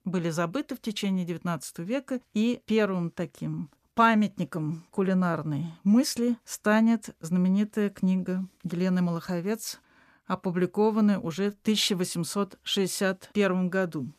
были забыты в течение XIX века, и первым таким памятником кулинарной мысли станет знаменитая книга Гелены Малоховец опубликованы уже в 1861 году.